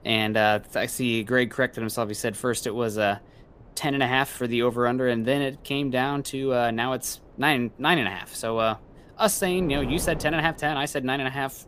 And uh I see Greg corrected himself. He said first it was a 10 and a half for the over under and then it came down to uh now it's nine nine and a half. So uh us saying you know you said 10 and a half 10 I said nine and a half